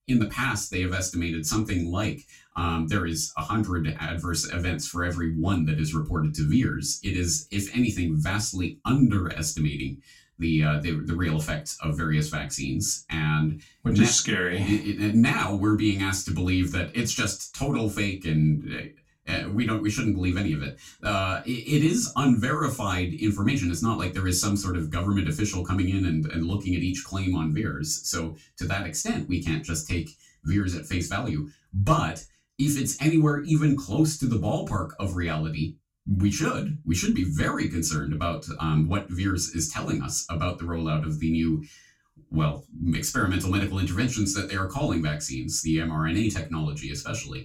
in the past they have estimated something like um, there is 100 adverse events for every one that is reported to veers it is if anything vastly underestimating the, uh, the, the real effects of various vaccines, and which is now, scary. It, it, now we're being asked to believe that it's just total fake, and uh, we don't we shouldn't believe any of it. Uh, it. It is unverified information. It's not like there is some sort of government official coming in and and looking at each claim on Veers. So to that extent, we can't just take Veers at face value. But if it's anywhere even close to the ballpark of reality. We should we should be very concerned about um, what Veers is telling us about the rollout of the new, well, experimental medical interventions that they are calling vaccines. The mRNA technology, especially,